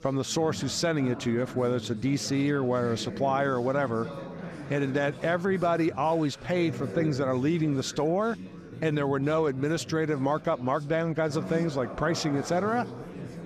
from the source who's sending it to you, whether it's a DC or, whatever, or a supplier or whatever, and in that everybody always paid for things that are leaving the store, and there were no administrative markup, markdown kinds of things like pricing, et cetera,